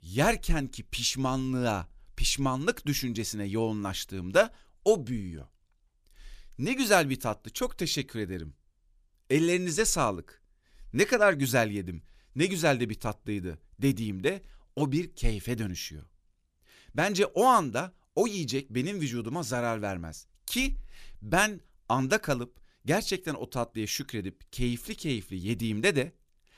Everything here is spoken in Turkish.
yerkenki pişmanlığa, pişmanlık düşüncesine yoğunlaştığımda o büyüyor. Ne güzel bir tatlı çok teşekkür ederim. Ellerinize sağlık. Ne kadar güzel yedim. Ne güzel de bir tatlıydı dediğimde o bir keyfe dönüşüyor. Bence o anda o yiyecek benim vücuduma zarar vermez ki ben anda kalıp gerçekten o tatlıya şükredip keyifli keyifli yediğimde de